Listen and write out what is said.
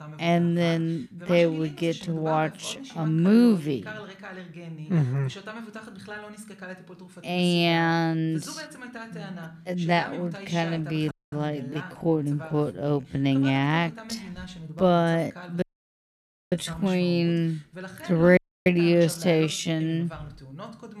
and then they would get to watch a movie. Mm-hmm. And that would kind of be like the quote unquote opening act. But between the radio station